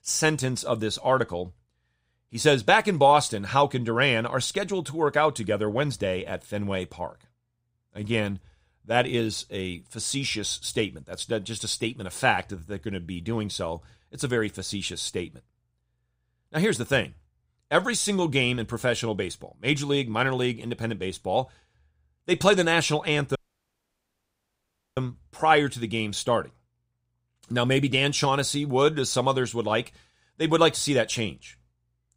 sentence of this article. He says Back in Boston, Hauk and Duran are scheduled to work out together Wednesday at Fenway Park. Again, that is a facetious statement. That's just a statement of fact that they're going to be doing so. It's a very facetious statement. Now here's the thing. Every single game in professional baseball, major league, minor league, independent baseball, they play the national anthem prior to the game starting. Now, maybe Dan Shaughnessy would, as some others would like, they would like to see that change.